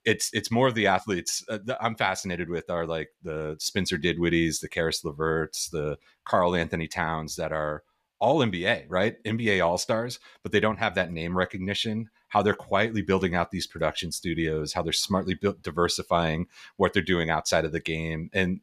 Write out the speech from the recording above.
it's it's more of the athletes that i'm fascinated with are like the spencer didwitties the Karis leverts the carl anthony towns that are all NBA, right? NBA All Stars, but they don't have that name recognition. How they're quietly building out these production studios, how they're smartly built, diversifying what they're doing outside of the game. And